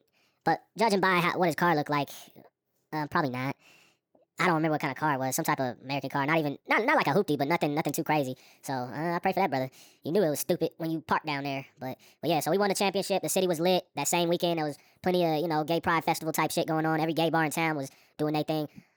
but. Judging by how what his car looked like, um, probably not. I don't remember what kind of car it was. Some type of American car. Not even not not like a hoopty, but nothing nothing too crazy. So uh, I pray for that, brother. You knew it was stupid when you parked down there, but but yeah, so we won the championship. The city was lit that same weekend there was plenty of, you know, gay pride festival type shit going on. Every gay bar in town was doing their thing.